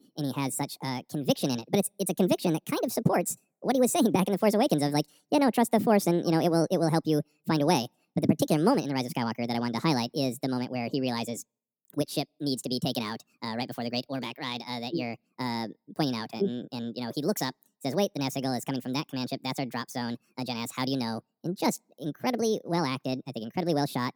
And he has such a conviction in it. But it's, it's a conviction that kind of supports what he was saying back in The Force Awakens of like, yeah, no, trust the Force and, you know, it will, it will help you find a way. But the particular moment in The Rise of Skywalker that I wanted to highlight is the moment where he realizes which ship needs to be taken out. Uh, right before the great Orback ride uh, that you're uh, pointing out. And, and you know, he looks up, says, wait, the nav signal is coming from that command ship. That's our drop zone. Uh, Jen asks, how do you know? And just incredibly well acted, I think incredibly well shot,